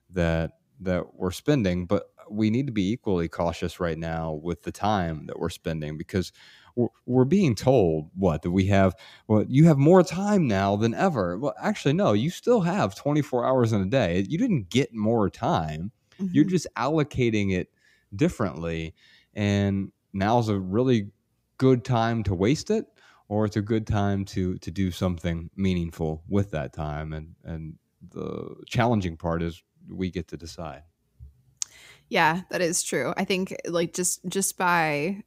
that, that we're spending. But we need to be equally cautious right now with the time that we're spending because we're, we're being told what that we have. Well, you have more time now than ever. Well, actually, no, you still have 24 hours in a day. You didn't get more time, mm-hmm. you're just allocating it differently. And now's a really good time to waste it or it's a good time to to do something meaningful with that time and and the challenging part is we get to decide yeah that is true i think like just just by